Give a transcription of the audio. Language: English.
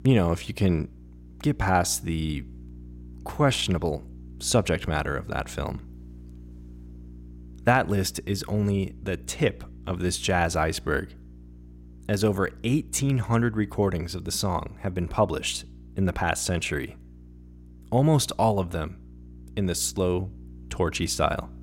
You know, if you can. Get past the questionable subject matter of that film. That list is only the tip of this jazz iceberg, as over 1,800 recordings of the song have been published in the past century, almost all of them in the slow, torchy style.